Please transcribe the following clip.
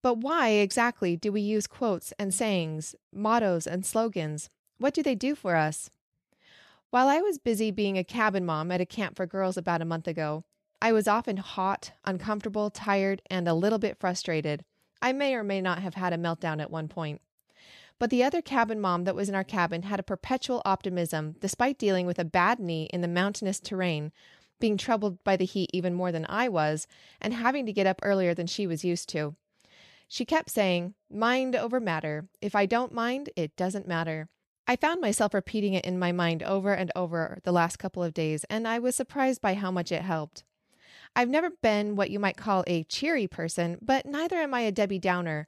but why exactly do we use quotes and sayings mottos and slogans what do they do for us while i was busy being a cabin mom at a camp for girls about a month ago i was often hot uncomfortable tired and a little bit frustrated I may or may not have had a meltdown at one point. But the other cabin mom that was in our cabin had a perpetual optimism despite dealing with a bad knee in the mountainous terrain, being troubled by the heat even more than I was, and having to get up earlier than she was used to. She kept saying, Mind over matter. If I don't mind, it doesn't matter. I found myself repeating it in my mind over and over the last couple of days, and I was surprised by how much it helped. I've never been what you might call a cheery person, but neither am I a Debbie Downer.